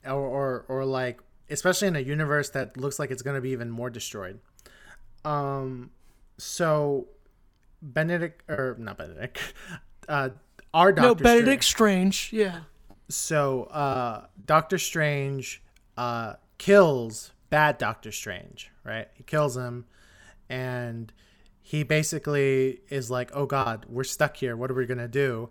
or, or or like especially in a universe that looks like it's gonna be even more destroyed. Um so Benedict or not Benedict, uh our Dr Strange. No Benedict Strange. Strange, yeah. So uh Doctor Strange uh kills bad Doctor Strange, right? He kills him and he basically is like, oh God, we're stuck here, what are we gonna do?